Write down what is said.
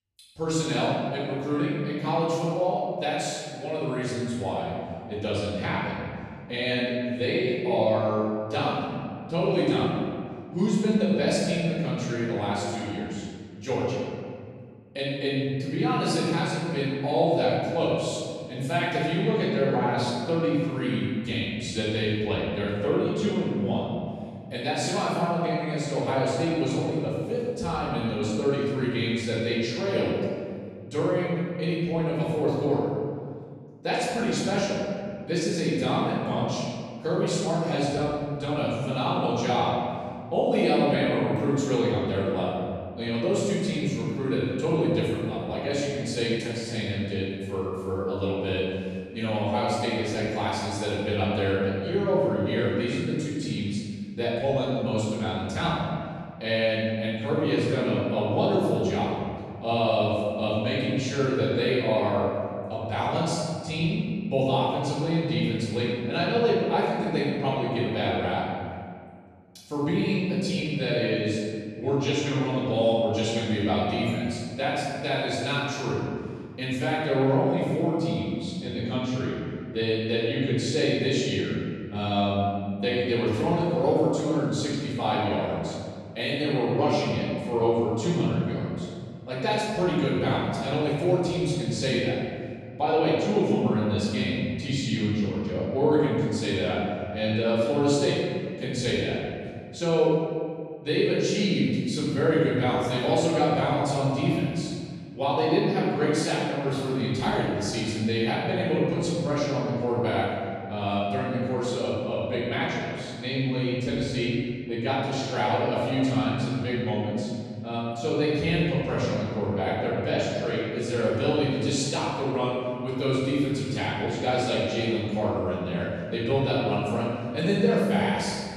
personnel in recruiting in college football that's one of the reasons why it doesn't happen and they are dominant totally dominant who's been the best team in the country the last two years georgia and, and to be honest, it hasn't been all that close. In fact, if you look at their last 33 games that they've played, they're 32 and one. And that semifinal game against Ohio State was only the fifth time in those 33 games that they trailed during any point of a fourth quarter. That's pretty special. This is a dominant bunch. Kirby Smart has done, done a phenomenal job. Only Alabama recruits really on their level you know those two teams recruit at a totally different level i guess you can say texas a&m did for for a little bit you know ohio state has had classes that have been up there but year over year these are the two teams that pull in the most amount of talent and and kirby has done a, a wonderful job of of making sure that they are a balanced team both offensively and defensively and i know they i think that they probably get a bad rap for being a team that is we're just going to run the ball, and we're just going to be about defense. That's that is not true. In fact, there were only four teams in the country that that you could say this year um, they they were throwing it for over two hundred and sixty-five yards, and they were rushing it for over two hundred yards. Like that's pretty good balance, and only four teams can say that. By the way, two of them are in this game: TCU and Georgia. Oregon can say that, and uh, Florida State can say that. So. They've achieved some very good balance. They've also got balance on defense. While they didn't have great sack numbers for the entirety of the season, they have been able to put some pressure on the quarterback uh, during the course of of big matchups, namely Tennessee. They got to Stroud a few times in big moments, uh, so they can put pressure on the quarterback. Their best trait is their ability to just stop the run with those defensive tackles, guys like Jalen Carter in there. They build that run front, and then they're fast.